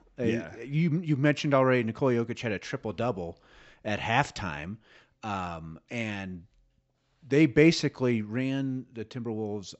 Yeah. Uh, you, you mentioned already, Nicole Jokic had a triple double at halftime um and they basically ran the Timberwolves